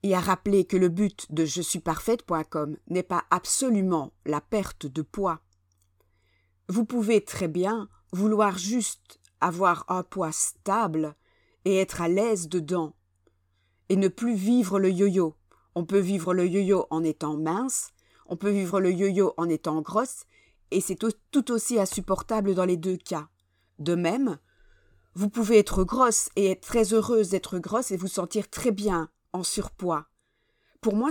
et à rappeler que le but de je suis parfaite.com n'est pas absolument la perte de poids. Vous pouvez très bien vouloir juste avoir un poids stable et être à l'aise dedans et ne plus vivre le yo-yo. On peut vivre le yo-yo en étant mince, on peut vivre le yo-yo en étant grosse, et c'est tout aussi insupportable dans les deux cas. De même, vous pouvez être grosse et être très heureuse d'être grosse et vous sentir très bien en surpoids. Pour moi,